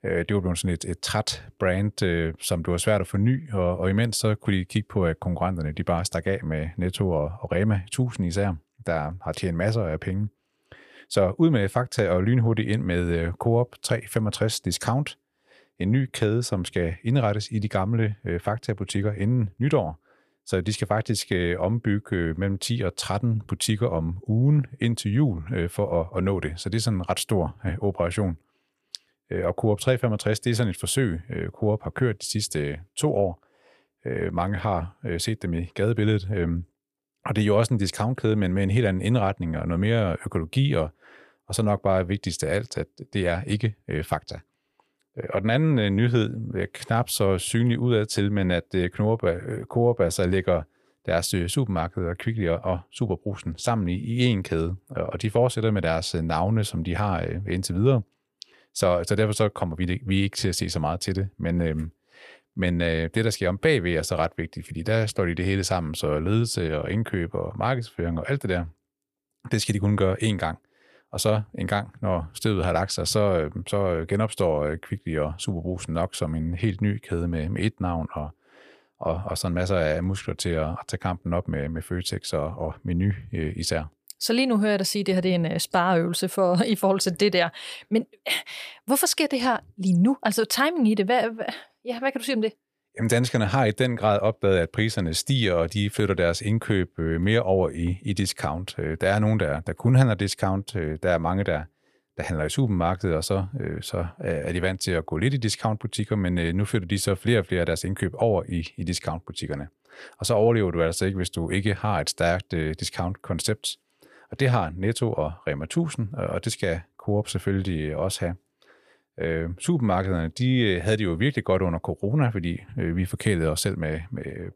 det var sådan et, et træt brand, øh, som det var svært at forny, og, og imens så kunne de kigge på, at konkurrenterne de bare stak af med Netto og, og Rema 1000 især, der har tjent masser af penge. Så ud med Fakta og Lynhudi ind med Coop 365 Discount, en ny kæde, som skal indrettes i de gamle øh, Fakta-butikker inden nytår. Så de skal faktisk øh, ombygge øh, mellem 10 og 13 butikker om ugen indtil jul øh, for at, at nå det. Så det er sådan en ret stor øh, operation. Og Coop 365, det er sådan et forsøg, Coop har kørt de sidste to år. Mange har set dem i gadebilledet. Og det er jo også en discountkæde, men med en helt anden indretning og noget mere økologi. Og, så nok bare vigtigste af alt, at det er ikke fakta. Og den anden nyhed knap så synlig udad til, men at Coop altså lægger deres supermarked og Kvickly og Superbrusen sammen i, i en kæde. Og de fortsætter med deres navne, som de har indtil videre. Så, så derfor så kommer vi, det, vi ikke til at se så meget til det, men, øh, men øh, det der sker om bagved er så ret vigtigt, fordi der står de det hele sammen, så ledelse og indkøb og markedsføring og alt det der. Det skal de kun gøre én gang, og så en gang når stedet har lagt sig, så, øh, så genopstår øh, Kvickly og superbrusen nok som en helt ny kæde med, med et navn og, og, og så en masse af muskler til at, at tage kampen op med, med Føtex og, og Meny øh, især. Så lige nu hører jeg dig sige, at det her det er en spareøvelse for, i forhold til det der. Men hvorfor sker det her lige nu? Altså timing i det? Hvad, hvad, ja, hvad kan du sige om det? Jamen danskerne har i den grad opdaget, at priserne stiger, og de flytter deres indkøb mere over i i discount. Der er nogen, der, der kun handler discount. Der er mange, der, der handler i supermarkedet, og så, så er de vant til at gå lidt i discountbutikker, men nu flytter de så flere og flere af deres indkøb over i i butikkerne Og så overlever du altså ikke, hvis du ikke har et stærkt discountkoncept. Og det har Netto og Rema 1000, og det skal Coop selvfølgelig også have. Supermarkederne, de havde de jo virkelig godt under corona, fordi vi forkælede os selv med